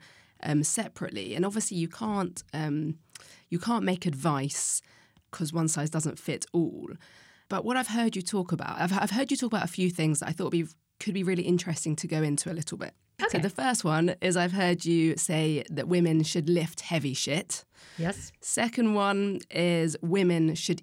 um, separately, and obviously, you can't um, you can't make advice because one size doesn't fit all. But what I've heard you talk about, I've, I've heard you talk about a few things that I thought would be, could be really interesting to go into a little bit. Okay. So, the first one is I've heard you say that women should lift heavy shit. Yes. Second one is women should